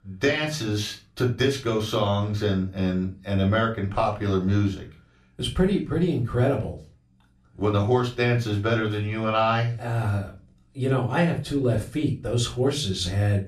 dances to disco songs and, and, and american popular music it's pretty pretty incredible when the horse dances better than you and i uh... You know, I have two left feet. Those horses had